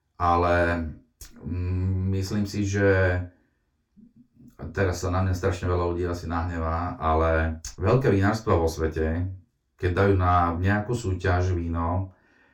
Ale myslím si, že teraz sa na mňa strašne veľa ľudí asi nahnevá, ale veľké vinárstva vo svete, keď dajú na nejakú súťaž víno,